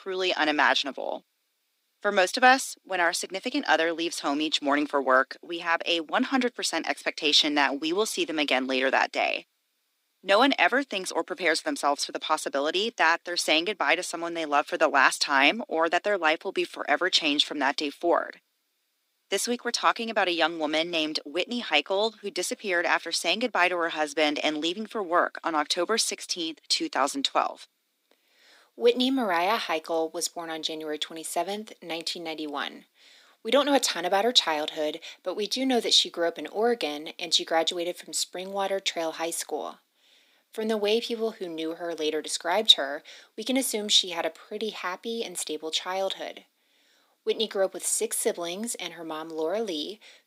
unimaginable. For most of us, when our significant other leaves home each morning for work, we have a 100% expectation that we will see them again later that day. No one ever thinks or prepares themselves for the possibility that they're saying goodbye to someone they love for the last time, or that their life will be forever changed from that day forward. This week, we're talking about a young woman named Whitney Heichel who disappeared after saying goodbye to her husband and leaving for work on October 16, 2012. Whitney Mariah Heichel was born on January 27, 1991. We don't know a ton about her childhood, but we do know that she grew up in Oregon and she graduated from Springwater Trail High School. From the way people who knew her later described her, we can assume she had a pretty happy and stable childhood. Whitney grew up with six siblings and her mom, Laura Lee,